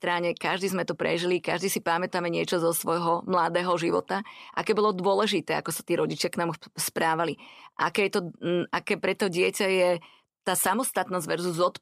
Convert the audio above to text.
každý sme to prežili, každý si pamätáme niečo zo svojho mladého života, aké bolo dôležité, ako sa tí rodičia k nám sp- správali. Aké, to, m- aké preto dieťa je tá samostatnosť versus